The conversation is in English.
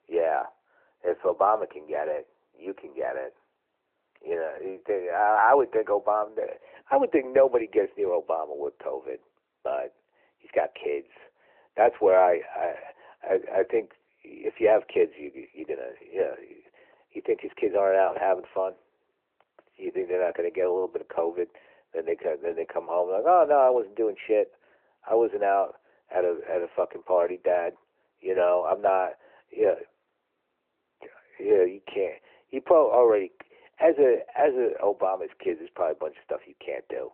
yeah if obama can get it you can get it you know you think i, I would think obama i would think nobody gets near obama with covid but he's got kids that's where i i i, I think if you have kids you you gonna you know you think his kids aren't out having fun you think they're not gonna get a little bit of COVID? Then they come, Then they come home like, oh no, I wasn't doing shit. I wasn't out at a at a fucking party, Dad. You know, I'm not. you know, You, know, you can't. You probably already, as a as a Obama's kids, there's probably a bunch of stuff you can't do